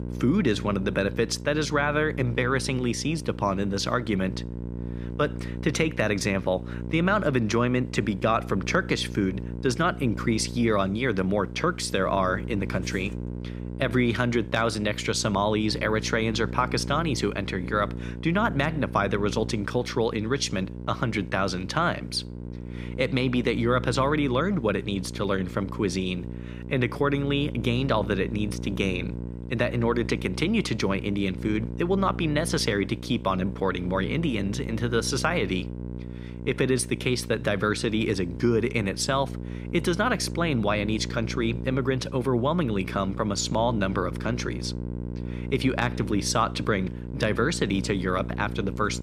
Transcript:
Food is one of the benefits that is rather embarrassingly seized upon in this argument. But to take that example, the amount of enjoyment to be got from Turkish food does not increase year on year the more Turks there are in the country. Every 100,000 extra Somalis, Eritreans, or Pakistanis who enter Europe do not magnify the resulting cultural enrichment 100,000 times. It may be that Europe has already learned what it needs to learn from cuisine, and accordingly gained all that it needs to gain, and that in order to continue to join Indian food, it will not be necessary to keep on importing more Indians into the society. If it is the case that diversity is a good in itself, it does not explain why in each country immigrants overwhelmingly come from a small number of countries. If you actively sought to bring diversity to Europe after the first